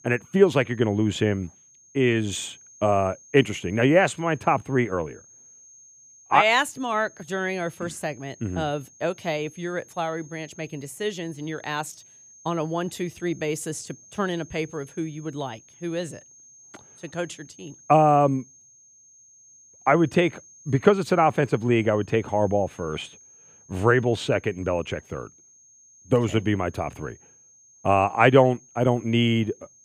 and it feels like you're going to lose him is uh, interesting. Now, you asked my top three earlier. I, I- asked Mark during our first segment mm-hmm. of, okay, if you're at Flowery Branch making decisions and you're asked on a one, two, three basis to turn in a paper of who you would like, who is it to coach your team? Um, I would take, because it's an offensive league, I would take Harbaugh first, Vrabel second, and Belichick third. Those okay. would be my top three. Uh, I don't I don't need